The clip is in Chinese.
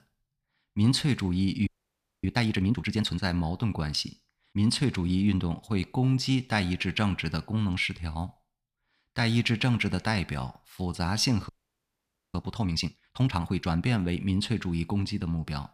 。民粹主义与代议制民主之间存在矛盾关系，民粹主义运动会攻击代议制政治的功能失调，代议制政治的代表复杂性和不透明性通常会转变为民粹主义攻击的目标